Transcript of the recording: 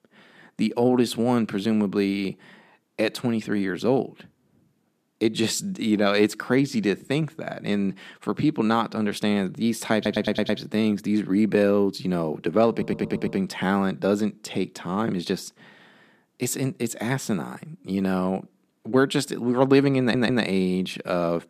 The oldest one, presumably at 23 years old it just you know it's crazy to think that and for people not to understand these types of things these rebuilds you know developing talent doesn't take time it's just it's, in, it's asinine you know we're just we're living in the age of